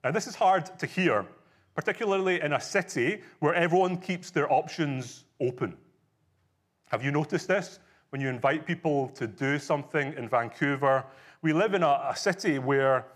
Now, this is hard to hear, particularly in a city where everyone keeps their options open. Have you noticed this? When you invite people to do something in Vancouver, we live in a, a city where